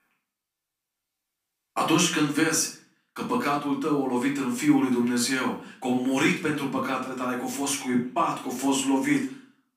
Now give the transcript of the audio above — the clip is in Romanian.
Atunci când vezi că păcatul tău o lovit în Fiul lui Dumnezeu, că o murit pentru păcatele tale, că o fost cuipat, că o fost lovit,